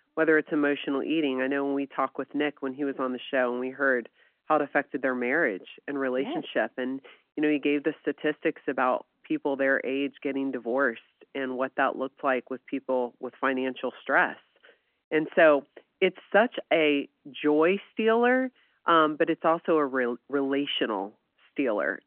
whether it's emotional eating i know when we talked with nick when he was on the show and we heard how it affected their marriage and relationship yes. and you know he gave the statistics about people their age getting divorced and what that looked like with people with financial stress and so it's such a joy stealer um, but it's also a re- relational stealer